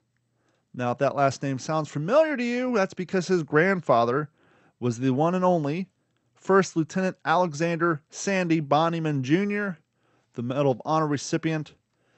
Now, if that last name sounds familiar to you, that's because his grandfather was the one and only First Lieutenant Alexander Sandy Bonnieman Jr., the Medal of Honor recipient.